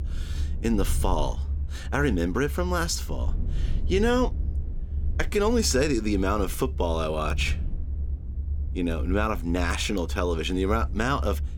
in the fall. I remember it from last fall. You know, I can only say that the amount of football I watch, you know, the amount of national television, the amount of